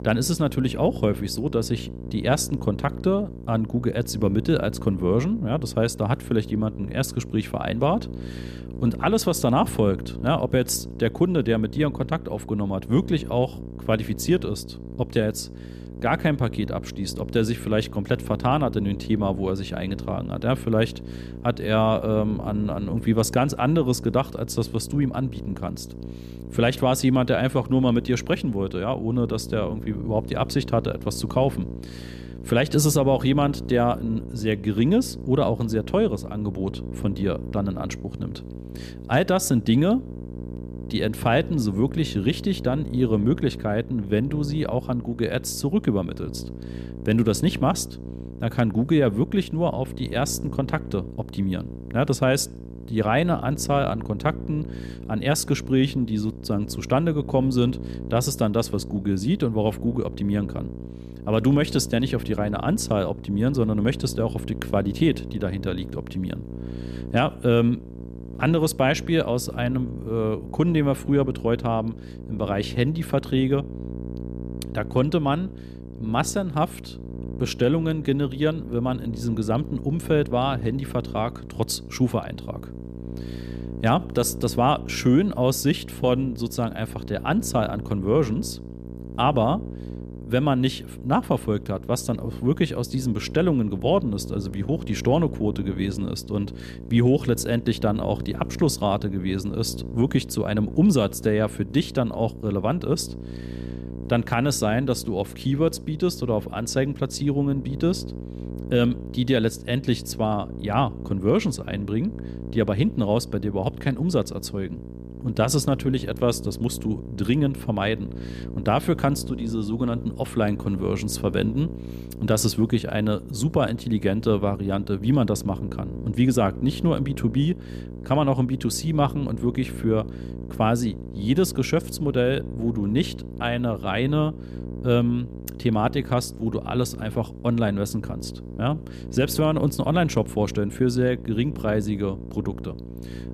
Dann ist es natürlich auch häufig so, dass ich die ersten Kontakte an Google Ads übermittle als Conversion. Ja, das heißt, da hat vielleicht jemand ein Erstgespräch vereinbart und alles, was danach folgt, ja, ob jetzt der Kunde, der mit dir in Kontakt aufgenommen hat, wirklich auch qualifiziert ist, ob der jetzt Gar kein Paket abschließt, ob der sich vielleicht komplett vertan hat in dem Thema, wo er sich eingetragen hat. Ja, vielleicht hat er ähm, an, an irgendwie was ganz anderes gedacht als das, was du ihm anbieten kannst. Vielleicht war es jemand, der einfach nur mal mit dir sprechen wollte, ja, ohne dass der irgendwie überhaupt die Absicht hatte, etwas zu kaufen. Vielleicht ist es aber auch jemand, der ein sehr geringes oder auch ein sehr teures Angebot von dir dann in Anspruch nimmt. All das sind Dinge, die entfalten so wirklich richtig dann ihre Möglichkeiten, wenn du sie auch an Google Ads zurück übermittelst. Wenn du das nicht machst, dann kann Google ja wirklich nur auf die ersten Kontakte optimieren. Ja, das heißt, die reine Anzahl an Kontakten, an Erstgesprächen, die sozusagen zustande gekommen sind, das ist dann das, was Google sieht und worauf Google optimieren kann. Aber du möchtest ja nicht auf die reine Anzahl optimieren, sondern du möchtest ja auch auf die Qualität, die dahinter liegt, optimieren. Ja, ähm, anderes Beispiel aus einem Kunden, den wir früher betreut haben im Bereich Handyverträge. Da konnte man massenhaft Bestellungen generieren, wenn man in diesem gesamten Umfeld war: Handyvertrag trotz Schufa-Eintrag. Ja, das, das war schön aus Sicht von sozusagen einfach der Anzahl an Conversions, aber. Wenn man nicht nachverfolgt hat, was dann auch wirklich aus diesen Bestellungen geworden ist, also wie hoch die Stornoquote gewesen ist und wie hoch letztendlich dann auch die Abschlussrate gewesen ist, wirklich zu einem Umsatz, der ja für dich dann auch relevant ist, dann kann es sein, dass du auf Keywords bietest oder auf Anzeigenplatzierungen bietest, die dir letztendlich zwar ja Conversions einbringen, die aber hinten raus bei dir überhaupt keinen Umsatz erzeugen. Und das ist natürlich etwas, das musst du dringend vermeiden. Und dafür kannst du diese sogenannten Offline-Conversions verwenden. Und das ist wirklich eine super intelligente Variante, wie man das machen kann. Und wie gesagt, nicht nur im B2B, kann man auch im B2C machen und wirklich für quasi jedes Geschäftsmodell, wo du nicht eine reine ähm, Thematik hast, wo du alles einfach online messen kannst. Ja? Selbst wenn wir uns einen Online-Shop vorstellen für sehr geringpreisige Produkte.